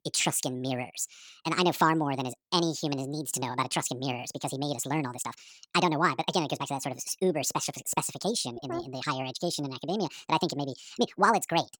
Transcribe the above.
Etruscan mirrors and i know far more than is any human is needs to know about etruscan mirrors because he made us learn all this stuff i don't know why but again it goes back to that sort of uber specif- specification mm-hmm. in, the, in the higher education and academia that i think it may be i mean while it's great